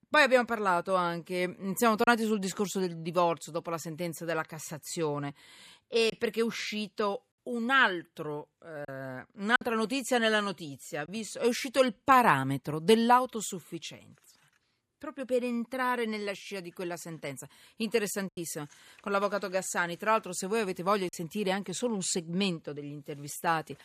Poi abbiamo parlato anche, siamo tornati sul discorso del divorzio dopo la sentenza della Cassazione. E perché è uscito un altro, eh, un'altra notizia nella notizia? Visto, è uscito il parametro dell'autosufficienza proprio per entrare nella scia di quella sentenza, interessantissima, con l'avvocato Gassani. Tra l'altro, se voi avete voglia di sentire anche solo un segmento degli intervistati,